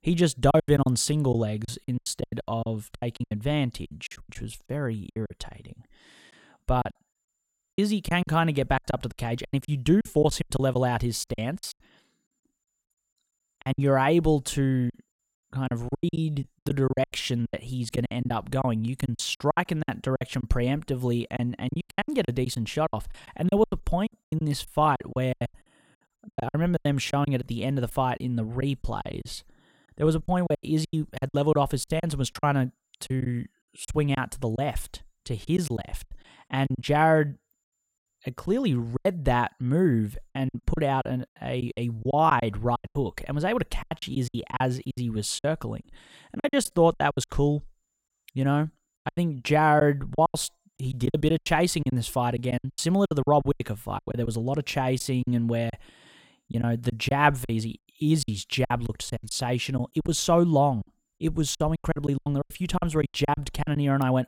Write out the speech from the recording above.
he just dove in on single legs instead of taking advantage, which was very irritating. But,. Izzy can kind of get backed up to the cage. And if you do force him to level out his stance, and you're able to kind of read the direction that he's going to end up going, you can strike in that direction preemptively, and and you can get a decent shot off. And there was a point in this fight where the, I remember them showing it at the end of the fight in the replays. There was a point where Izzy had leveled off his stance and was trying to to swing out to the left, to his left. And Jared. I clearly read that move and put out an, a a wide right hook and was able to catch Izzy as Izzy was circling. And I just thought that was cool. You know, I think Jared, whilst he did a bit of chasing in this fight again, similar to the Rob Whittaker fight where there was a lot of chasing and where, you know, the jab for Izzy, Izzy's jab looked sensational. It was so long. It was so incredibly long. There were a few times where he jabbed Cannonier and I